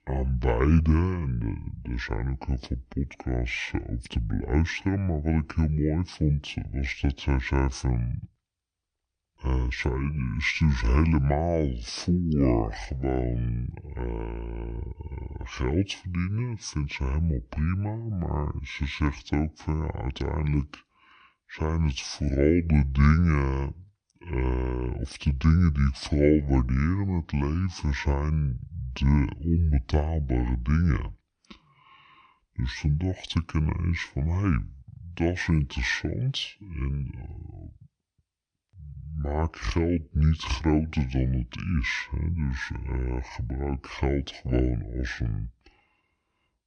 aan wijden. En de, er zijn ook heel veel podcasts over te beluisteren. Maar wat ik heel mooi vond, was dat zij zei van. Uh, zij is dus helemaal voor gewoon uh, geld verdienen. Dat vindt ze helemaal prima. Maar ze zegt ook van ja, uiteindelijk zijn het vooral de dingen. Uh, of de dingen die ik vooral waardeer in het leven zijn de onbetaalbare dingen. Dus dan dacht ik ineens van: hé, hey, dat is interessant. En. Uh, Maak geld niet groter dan het is. Hè? Dus uh, gebruik geld gewoon als een